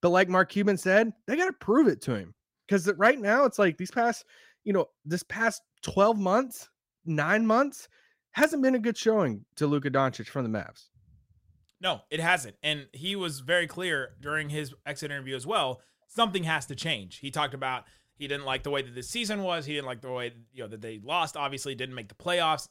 But like Mark Cuban said, they gotta prove it to him. Because right now it's like these past, you know, this past twelve months, nine months, hasn't been a good showing to Luka Doncic from the Mavs. No, it hasn't, and he was very clear during his exit interview as well. Something has to change. He talked about he didn't like the way that the season was. He didn't like the way you know that they lost. Obviously, didn't make the playoffs.